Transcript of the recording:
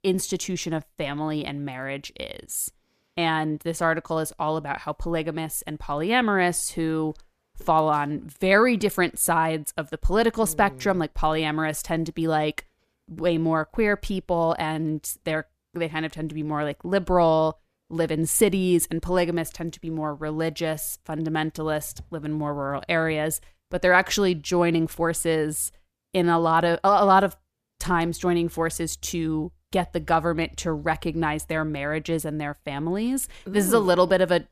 institution of family and marriage is, and this article is all about how polygamists and polyamorous who fall on very different sides of the political spectrum like polyamorous tend to be like way more queer people and they're they kind of tend to be more like liberal live in cities and polygamists tend to be more religious fundamentalist live in more rural areas but they're actually joining forces in a lot of a lot of times joining forces to get the government to recognize their marriages and their families this is a little bit of a